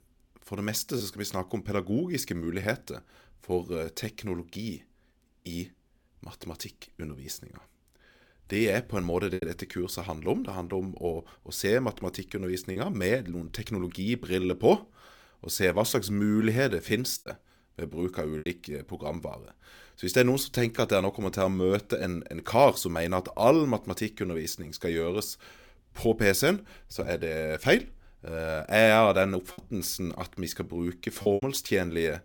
For det meste så skal vi snakke om pedagogiske muligheter for teknologi i matematikkundervisninga. Det er på en måte det dette kurset handler om. Det handler om å, å se matematikkundervisninga med noen teknologibriller på og se hva slags muligheter fins det ved bruk av ulike programvare. Så Hvis det er noen som tenker at dere kommer til å møte en kar som mener at all matematikkundervisning skal gjøres på PC-en, så er det feil. Jeg er av den oppfattelsen at vi skal bruke formålstjenlige